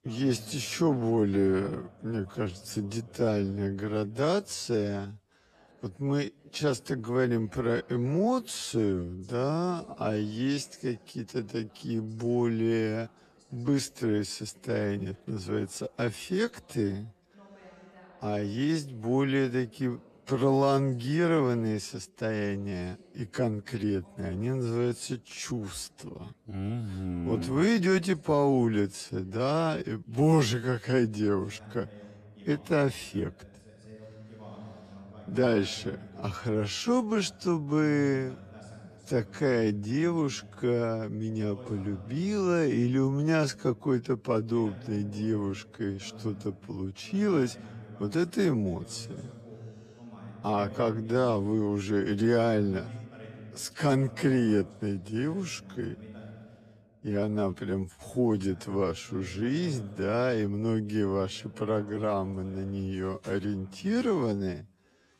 есть еще более, мне кажется, детальная градация. Вот мы часто говорим про эмоцию, да, а есть какие-то такие более быстрые состояния, это называется аффекты, а есть более такие пролонгированные состояния и конкретные, они называются чувства. Uh-huh. Вот вы идете по улице, да, и, боже, какая девушка, это аффект. Дальше, а хорошо бы, чтобы такая девушка меня полюбила, или у меня с какой-то подобной девушкой что-то получилось, вот это эмоция. А когда вы уже реально с конкретной девушкой и она прям входит в вашу жизнь, да, и многие ваши программы на нее ориентированы,